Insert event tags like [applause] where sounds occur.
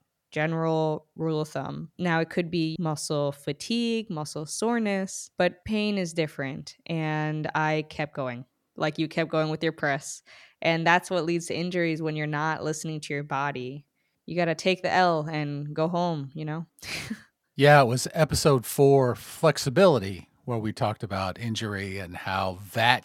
General rule of thumb. Now, it could be muscle fatigue, muscle soreness, but pain is different. And I kept going, like you kept going with your press. And that's what leads to injuries when you're not listening to your body. You got to take the L and go home, you know? [laughs] yeah, it was episode four flexibility. Well, we talked about injury and how that